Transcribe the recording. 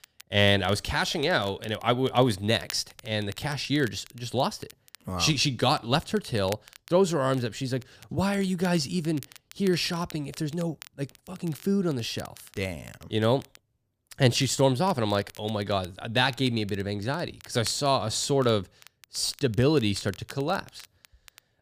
and I was cashing out, and I w- I was next, and the cashier just just lost it. Wow. She she got left her till, throws her arms up. She's like, "Why are you guys even here shopping if there's no like fucking food on the shelf?" Damn, you know. And she storms off, and I'm like, oh my God, that gave me a bit of anxiety because I saw a sort of stability start to collapse.